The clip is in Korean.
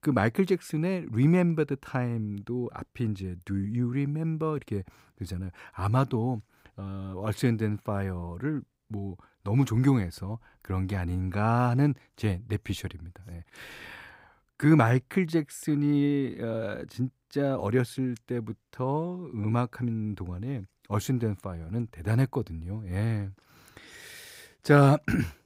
그 마이클 잭슨의 r e m e m b e r t h e Time도 앞이 이제 Do You Remember 이렇게 그러잖아요. 아마도 얼스앤드파이어를뭐 너무 존경해서 그런 게 아닌가 하는 제내피셜입니다그 예. 마이클 잭슨이 어, 진저 어렸을 때부터 음악 하는 동안에 어신댄 파이어는 대단했거든요. 예. 자,